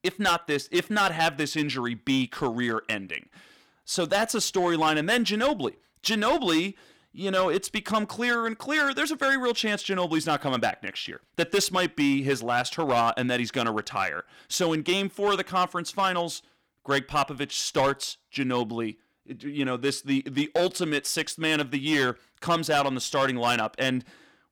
if not this if not have this injury be career ending so that's a storyline and then ginobli ginobli you know it's become clearer and clearer there's a very real chance ginobli's not coming back next year that this might be his last hurrah and that he's going to retire so in game four of the conference finals greg popovich starts ginobli you know this the the ultimate sixth man of the year comes out on the starting lineup and